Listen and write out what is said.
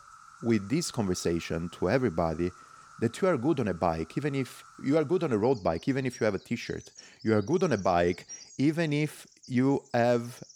with this conversation to everybody that you are good on a bike, even if you are good on a road bike, even if you have a t shirt. You are good on a bike, even if you have